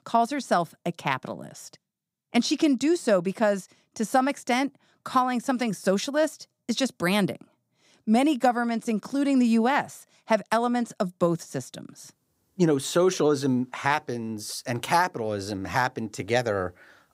calls herself a capitalist. And she can do so because, to some extent, calling something socialist is just branding. Many governments, including the U.S., have elements of both systems. You know, socialism happens and capitalism happen together